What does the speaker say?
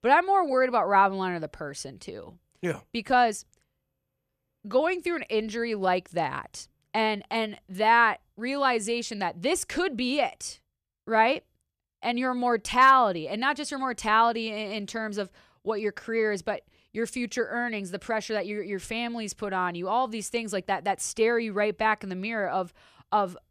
But I'm more worried about Robin Line the person too. Yeah. Because going through an injury like that and and that realization that this could be it, right? And your mortality, and not just your mortality in, in terms of what your career is, but your future earnings, the pressure that your your family's put on you, all these things like that, that stare you right back in the mirror of, of